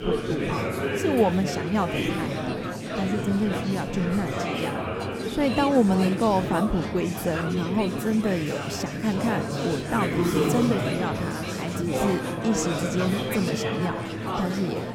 不多，是我们想要的太多。但是真正需要就那几样。所以，当我们能够返璞归真，然后真的有想看看我到底是真的需要他，还只是,是一时之间这么想要，但是也